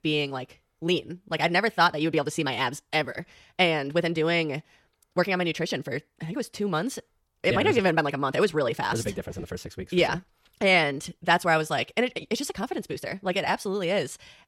being like lean. Like I'd never thought that you would be able to see my abs ever. And within doing, working on my nutrition for, I think it was two months, it yeah, might have even a, been like a month. It was really fast. There's a big difference in the first six weeks. Yeah. Sure. And that's where I was like, and it—it's it, just a confidence booster, like it absolutely is.